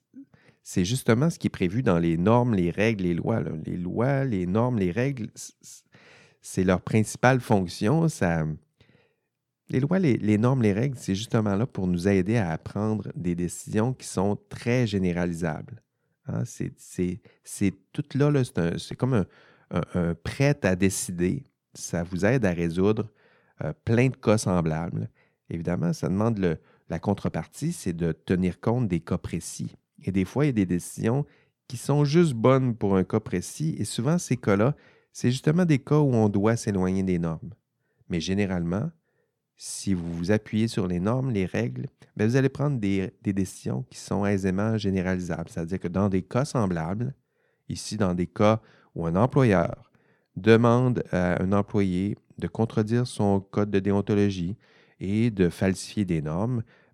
c'est justement ce qui est prévu dans les normes, les règles, les lois. Là. Les lois, les normes, les règles, c'est leur principale fonction. Ça. Les lois, les, les normes, les règles, c'est justement là pour nous aider à prendre des décisions qui sont très généralisables. Hein, c'est, c'est, c'est tout là, là c'est, un, c'est comme un, un, un prêt à décider. Ça vous aide à résoudre euh, plein de cas semblables. Évidemment, ça demande le, la contrepartie, c'est de tenir compte des cas précis. Et des fois, il y a des décisions qui sont juste bonnes pour un cas précis. Et souvent, ces cas-là, c'est justement des cas où on doit s'éloigner des normes. Mais généralement, si vous vous appuyez sur les normes, les règles, vous allez prendre des, des décisions qui sont aisément généralisables, c'est-à-dire que dans des cas semblables, ici dans des cas où un employeur demande à un employé de contredire son code de déontologie et de falsifier des normes,